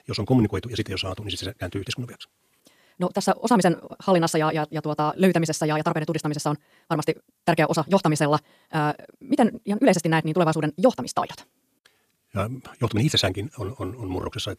jos on kommunikoitu ja sitten ei ole saatu, niin sit se kääntyy yhteiskunnan no, tässä osaamisen hallinnassa ja, ja, ja tuota, löytämisessä ja, ja tarpeiden tudistamisessa on varmasti tärkeä osa johtamisella. Ö, miten ihan yleisesti näet niin tulevaisuuden johtamistaidot? Ja johtaminen itsessäänkin on, on, on murroksessa,